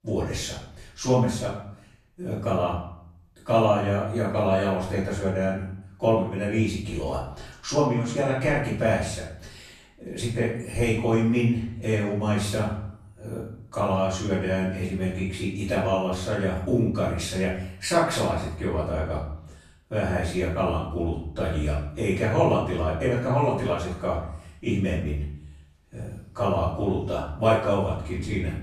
vuodessa. Suomessa kalaa, kalaa ja, ja kalajalosteita syödään 35 kiloa. Suomi on siellä kärkipäässä Sitten heikoimmin EU-maissa kalaa syödään esimerkiksi Itävallassa ja Unkarissa ja saksalaisetkin ovat aika vähäisiä kalankuluttajia, eikä eivätkä hollantilaisetkaan ihmeemmin kalaa kuluta, vaikka ovatkin siinä